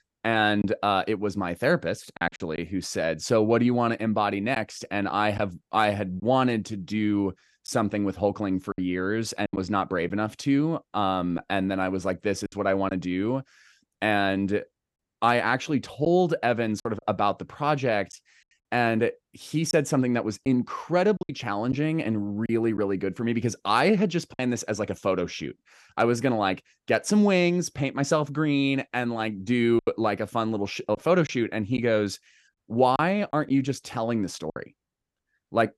And, uh, it was my therapist actually who said, so what do you want to embody next? And I have, I had wanted to do something with Hulkling for years and was not brave enough to, um, and then I was like, this is what I want to do. And, I actually told Evan sort of about the project and he said something that was incredibly challenging and really really good for me because I had just planned this as like a photo shoot. I was going to like get some wings, paint myself green and like do like a fun little sh- a photo shoot and he goes, "Why aren't you just telling the story?" Like